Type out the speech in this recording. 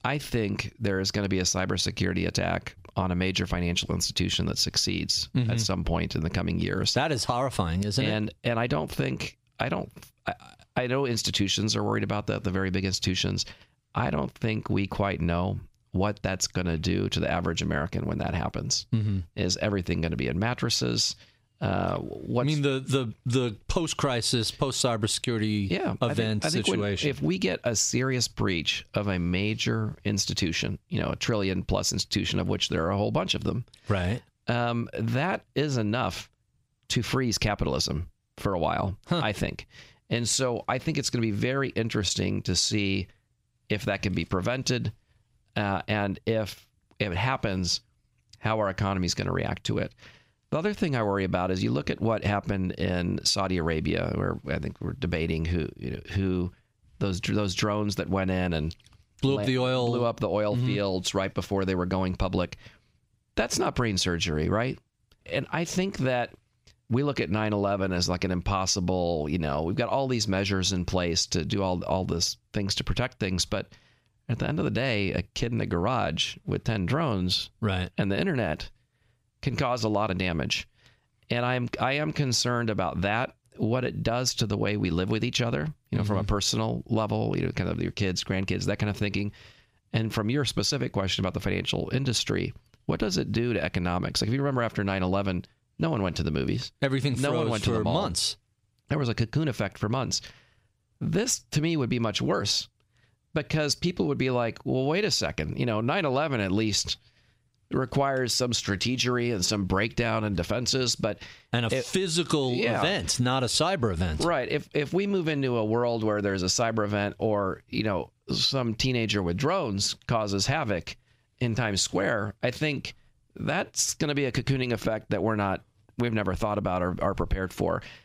I think there is going to be a cybersecurity attack on a major financial institution that succeeds mm-hmm. at some point in the coming years. That is horrifying, isn't and, it and I don't think I don't I, I know institutions are worried about that the very big institutions I don't think we quite know what that's going to do to the average american when that happens mm-hmm. is everything going to be in mattresses uh, what's, i mean the, the, the post-crisis post-cybersecurity yeah, event I think, situation I think when, if we get a serious breach of a major institution you know a trillion plus institution of which there are a whole bunch of them right um, that is enough to freeze capitalism for a while huh. i think and so i think it's going to be very interesting to see if that can be prevented uh, and if, if it happens, how our economy going to react to it? The other thing I worry about is you look at what happened in Saudi Arabia, where I think we're debating who you know who those those drones that went in and blew la- up the oil blew up the oil mm-hmm. fields right before they were going public. That's not brain surgery, right? And I think that we look at 9/11 as like an impossible. You know, we've got all these measures in place to do all all these things to protect things, but. At the end of the day, a kid in the garage with ten drones right. and the internet can cause a lot of damage, and I'm I am concerned about that. What it does to the way we live with each other, you know, mm-hmm. from a personal level, you know, kind of your kids, grandkids, that kind of thinking, and from your specific question about the financial industry, what does it do to economics? Like if you remember after 9-11, no one went to the movies, everything no froze one went for to the mall. months. There was a cocoon effect for months. This, to me, would be much worse. Because people would be like, well, wait a second, you know, 9-11 at least requires some strategery and some breakdown and defenses, but... And a it, physical yeah. event, not a cyber event. Right. If, if we move into a world where there's a cyber event or, you know, some teenager with drones causes havoc in Times Square, I think that's going to be a cocooning effect that we're not, we've never thought about or are prepared for.